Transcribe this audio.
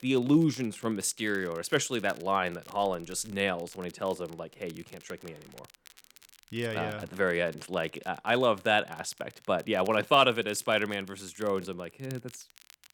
the illusions from Mysterio, especially that line that Holland just nails when he tells him like Hey, you can't trick me anymore." Yeah, uh, yeah. At the very end, like I love that aspect. But yeah, when I thought of it as Spider Man versus drones, I'm like hey, that's